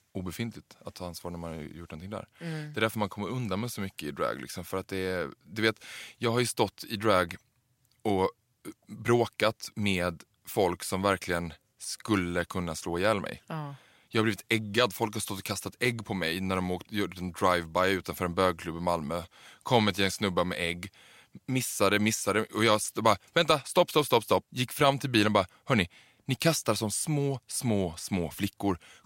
obefintligt att ta ansvar när man har gjort någonting där. Mm. Det är därför man kommer undan med så mycket i drag. Liksom, för att det, du vet, jag har ju stått i drag och bråkat med folk som verkligen skulle kunna slå ihjäl mig. Uh. Jag har blivit äggad. Folk har stått och kastat ägg på mig när de gjorde en drive-by utanför en bögklubb i Malmö. Kommit ett gäng snubbar med ägg, missade, missade och jag bara, vänta, stopp, stopp, stopp. Gick fram till bilen och bara, hörni, ni kastar som små, små, små flickor.